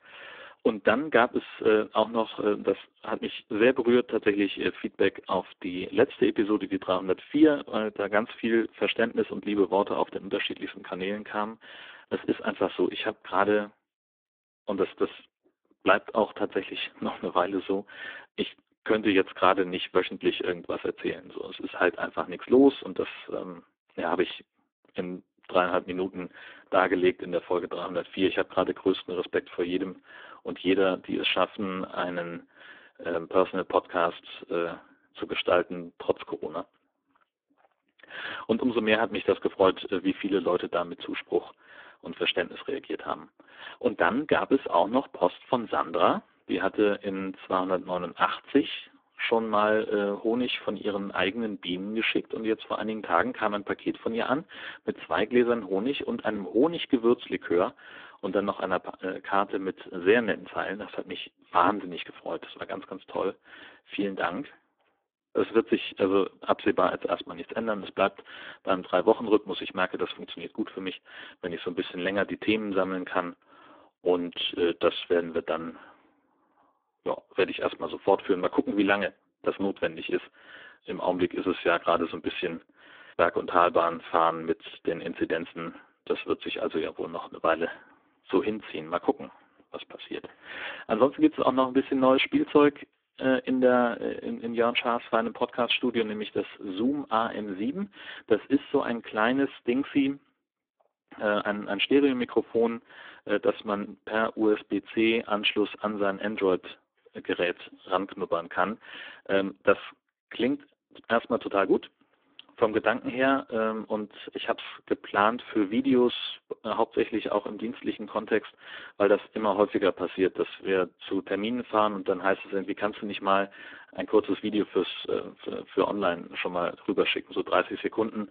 Und dann gab es äh, auch noch, äh, das hat mich sehr berührt, tatsächlich äh, Feedback auf die letzte Episode, die 304, weil da ganz viel Verständnis und liebe Worte auf den unterschiedlichsten Kanälen kamen. Es ist einfach so, ich habe gerade, und das, das bleibt auch tatsächlich noch eine Weile so, ich könnte jetzt gerade nicht wöchentlich irgendwas erzählen. so Es ist halt einfach nichts los und das ähm, ja, habe ich in... Dreieinhalb Minuten dargelegt in der Folge 304. Ich habe gerade größten Respekt vor jedem und jeder, die es schaffen, einen äh, Personal-Podcast äh, zu gestalten, trotz Corona. Und umso mehr hat mich das gefreut, äh, wie viele Leute da mit Zuspruch und Verständnis reagiert haben. Und dann gab es auch noch Post von Sandra, die hatte in 289. Schon mal Honig von ihren eigenen Bienen geschickt und jetzt vor einigen Tagen kam ein Paket von ihr an mit zwei Gläsern Honig und einem Honiggewürzlikör und dann noch einer Karte mit sehr netten Zeilen. Das hat mich wahnsinnig gefreut. Das war ganz, ganz toll. Vielen Dank. Es wird sich also absehbar als erstmal nichts ändern. Es bleibt beim Drei-Wochen-Rhythmus. Ich merke, das funktioniert gut für mich, wenn ich so ein bisschen länger die Themen sammeln kann und das werden wir dann. Ja, werde ich erstmal so fortführen. Mal gucken, wie lange das notwendig ist. Im Augenblick ist es ja gerade so ein bisschen Berg- und Talbahnfahren mit den Inzidenzen. Das wird sich also ja wohl noch eine Weile so hinziehen. Mal gucken, was passiert. Ansonsten gibt es auch noch ein bisschen neues Spielzeug äh, in, der, äh, in, in Jörn Schaas feinem Podcast-Studio, nämlich das Zoom AM7. Das ist so ein kleines Dingsy, äh, ein, ein Stereo-Mikrofon, äh, das man per USB-C-Anschluss an sein Android Gerät ranknuppern kann. Das klingt erstmal total gut vom Gedanken her. Und ich habe es geplant für Videos, hauptsächlich auch im dienstlichen Kontext, weil das immer häufiger passiert, dass wir zu Terminen fahren und dann heißt es irgendwie, kannst du nicht mal ein kurzes Video fürs für, für Online schon mal rüberschicken, so 30 Sekunden,